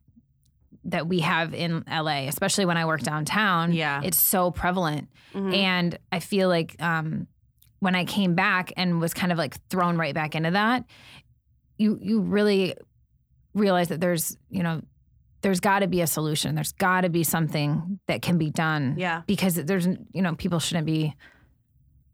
that we have in L. A. Especially when I work downtown. Yeah, it's so prevalent, mm-hmm. and I feel like um, when I came back and was kind of like thrown right back into that, you you really realize that there's you know. There's got to be a solution. There's got to be something that can be done, yeah. Because there's, you know, people shouldn't be